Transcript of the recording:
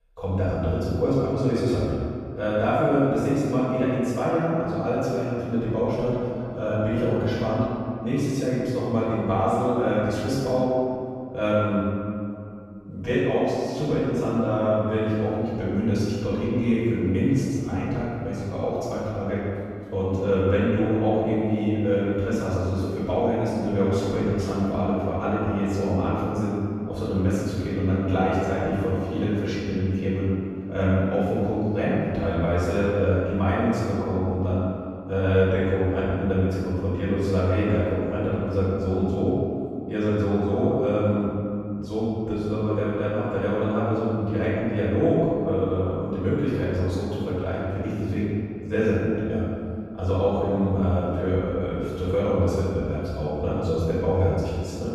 kommt der andere zu kurz. Aber so ist es halt. Äh, dafür das nächste Mal wieder in zwei Jahren. Also alle zwei Jahre findet die Bau statt. Äh, bin ich auch gespannt. Nächstes Jahr gibt es noch mal in Basel äh, die swissbau Ähm, wird auch super interessant, da werde ich auch mich bemühen, dass ich dorthin gehe für mindestens einen Tag, vielleicht sogar auch zwei Tage. Und äh, wenn du auch irgendwie äh, Interesse hast, also für Bauherren ist es natürlich auch super interessant, vor allem für alle, die jetzt so am Anfang sind, auf so eine Messe zu gehen und dann gleichzeitig von vielen verschiedenen Firmen, ähm, auch von Konkurrenten teilweise, äh, die Meinungen zu bekommen und dann äh, den Konkurrenten damit zu konfrontieren und zu sagen: Hey, der Konkurrent hat aber gesagt so und so, er sagt so und so. Ähm, so das ist aber der und der Nachteil. ja und dann hat man so einen direkten Dialog äh, und die Möglichkeit, das auch so zu vergleichen, finde ich deswegen sehr, sehr gut ja, also auch im, äh, für, äh, zur Förderung des Wettbewerbs auch. Ne? also aus der Bauherrensicht. jetzt. Ne?